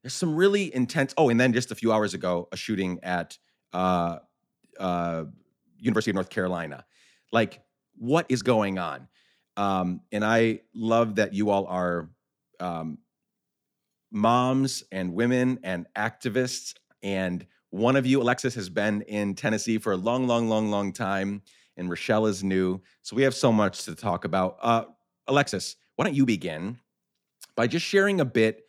There's some really intense. Oh, and then just a few hours ago, a shooting at uh uh University of North Carolina. Like what is going on? Um and I love that you all are um, moms and women and activists and one of you, Alexis, has been in Tennessee for a long, long, long, long time, and Rochelle is new. So we have so much to talk about. Uh, Alexis, why don't you begin by just sharing a bit